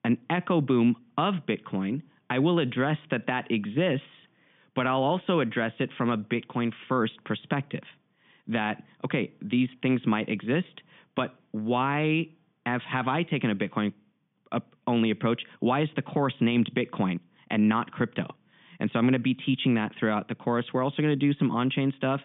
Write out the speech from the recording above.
an echo boom of Bitcoin. I will address that, that exists, but I'll also address it from a Bitcoin first perspective that, okay, these things might exist, but why have, have I taken a Bitcoin only approach? Why is the course named Bitcoin and not crypto? And so, I'm going to be teaching that throughout the course. We're also going to do some on chain stuff.